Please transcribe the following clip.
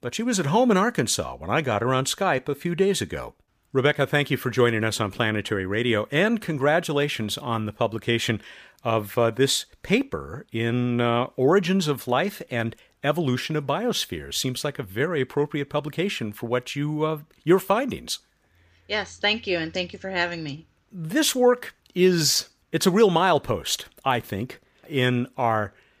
But she was at home in Arkansas when I got her on Skype a few days ago. Rebecca, thank you for joining us on Planetary Radio and congratulations on the publication of uh, this paper in uh, Origins of Life and Evolution of Biospheres. Seems like a very appropriate publication for what you uh, your findings. Yes, thank you and thank you for having me. This work is it's a real milepost, I think, in our